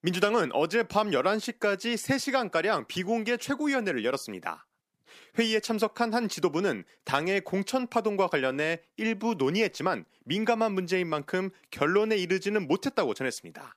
민주당은 어제 밤 11시까지 3시간가량 비공개 최고위원회를 열었습니다. 회의에 참석한 한 지도부는 당의 공천파동과 관련해 일부 논의했지만 민감한 문제인 만큼 결론에 이르지는 못했다고 전했습니다.